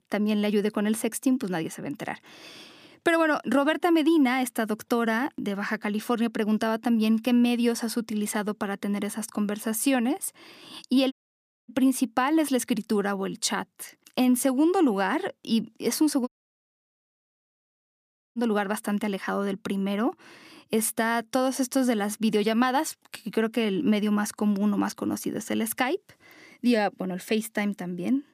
también le ayude con el sexting pues nadie se va a enterar pero bueno, Roberta Medina, esta doctora de Baja California, preguntaba también qué medios has utilizado para tener esas conversaciones y el principal es la escritura o el chat. En segundo lugar, y es un segundo lugar bastante alejado del primero, está todos estos de las videollamadas, que creo que el medio más común o más conocido es el Skype, y, uh, bueno, el FaceTime también,